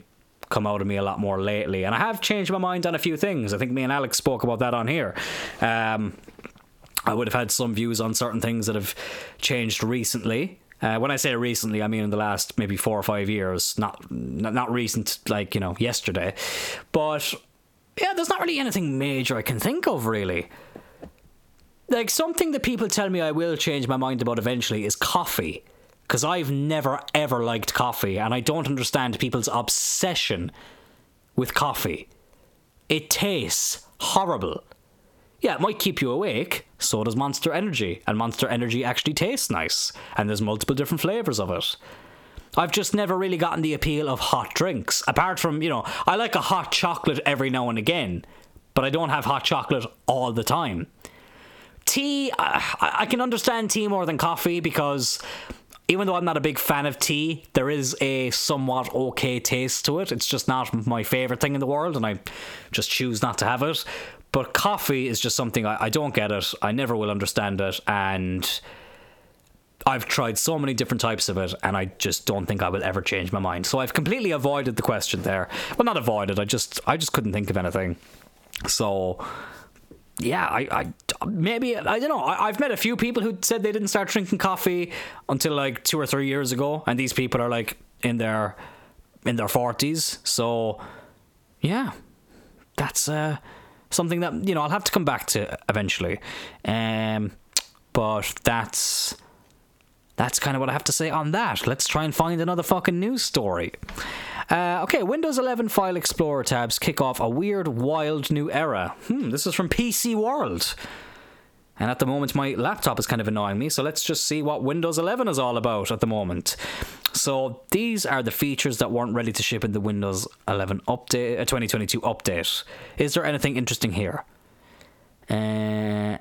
come out of me a lot more lately and i have changed my mind on a few things i think me and alex spoke about that on here um, i would have had some views on certain things that have changed recently uh, when i say recently i mean in the last maybe four or five years not not recent like you know yesterday but yeah there's not really anything major i can think of really like, something that people tell me I will change my mind about eventually is coffee. Because I've never, ever liked coffee, and I don't understand people's obsession with coffee. It tastes horrible. Yeah, it might keep you awake, so does Monster Energy. And Monster Energy actually tastes nice, and there's multiple different flavours of it. I've just never really gotten the appeal of hot drinks. Apart from, you know, I like a hot chocolate every now and again, but I don't have hot chocolate all the time. Tea, I, I can understand tea more than coffee because even though I'm not a big fan of tea, there is a somewhat okay taste to it. It's just not my favorite thing in the world, and I just choose not to have it. But coffee is just something I, I don't get it. I never will understand it, and I've tried so many different types of it, and I just don't think I will ever change my mind. So I've completely avoided the question there. Well, not avoided. I just, I just couldn't think of anything. So yeah I, I maybe i don't know I, i've met a few people who said they didn't start drinking coffee until like two or three years ago and these people are like in their in their 40s so yeah that's uh something that you know i'll have to come back to eventually um but that's that's kind of what i have to say on that let's try and find another fucking news story uh, okay, Windows 11 File Explorer tabs kick off a weird, wild new era. Hmm, this is from PC World. And at the moment, my laptop is kind of annoying me, so let's just see what Windows 11 is all about at the moment. So these are the features that weren't ready to ship in the Windows 11 update, uh, 2022 update. Is there anything interesting here? Uh,